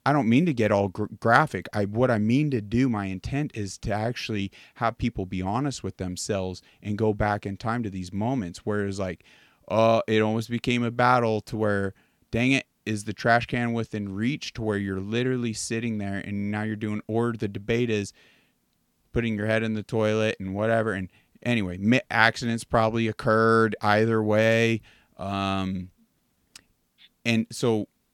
I don't mean to get all gra- graphic. I what I mean to do my intent is to actually have people be honest with themselves and go back in time to these moments where it's like Oh, uh, it almost became a battle to where dang it is the trash can within reach to where you're literally sitting there and now you're doing or the debate is putting your head in the toilet and whatever and anyway, m- accidents probably occurred either way. Um and so